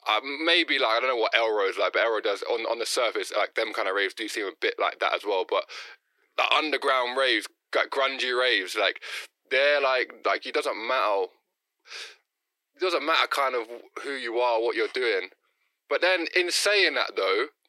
I um, maybe like I don't know what Elro is like but Elro does on on the surface like them kind of raves do seem a bit like that as well but the underground raves got grungy raves like they're like like it doesn't matter it doesn't matter, kind of who you are, what you're doing. But then, in saying that, though,